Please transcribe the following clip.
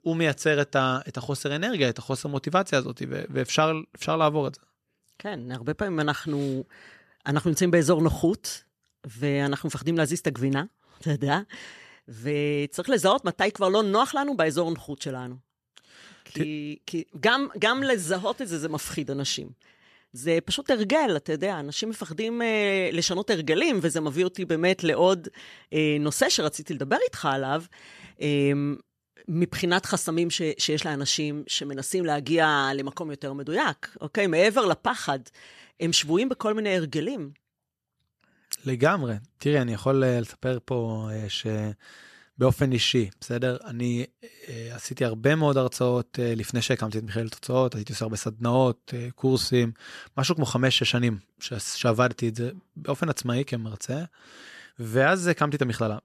הוא מייצר את החוסר אנרגיה, את החוסר מוטיבציה הזאת, ואפשר לעבור את זה. כן, הרבה פעמים אנחנו, אנחנו נמצאים באזור נוחות, ואנחנו מפחדים להזיז את הגבינה. אתה יודע, וצריך לזהות מתי כבר לא נוח לנו באזור נוחות שלנו. ת... כי, כי גם, גם לזהות את זה, זה מפחיד אנשים. זה פשוט הרגל, אתה יודע, אנשים מפחדים אה, לשנות הרגלים, וזה מביא אותי באמת לעוד אה, נושא שרציתי לדבר איתך עליו, אה, מבחינת חסמים ש, שיש לאנשים שמנסים להגיע למקום יותר מדויק, אוקיי? מעבר לפחד, הם שבויים בכל מיני הרגלים. לגמרי, תראי אני יכול לספר פה שבאופן אישי בסדר אני עשיתי הרבה מאוד הרצאות לפני שהקמתי את מכלל התוצאות הייתי עושה הרבה סדנאות קורסים משהו כמו 5-6 שנים שעבדתי את זה באופן עצמאי כמרצה ואז הקמתי את המכללה